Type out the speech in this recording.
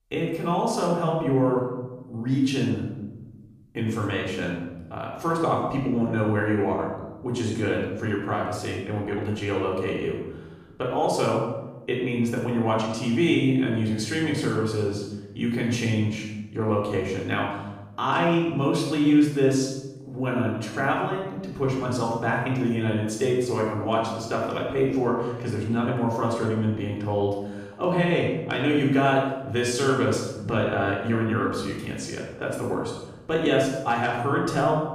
It can also help your region information. Uh, first off, people won't know where you are, which is good for your privacy. They won't be able to geolocate you. But also, it means that when you're watching TV and using streaming services, you can change your location now. I mostly use this when I'm traveling to push myself back into the United States, so I can watch the stuff that I paid for. Because there's nothing more frustrating than being told, "Oh, hey, I know you've got this service, but uh, you're in Europe, so you can't see it." That's the worst. But yes, I have heard tell